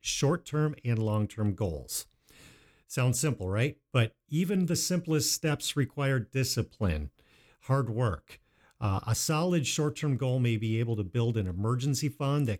short-term and long-term goals sounds simple right but even the simplest steps require discipline hard work uh, a solid short-term goal may be able to build an emergency fund that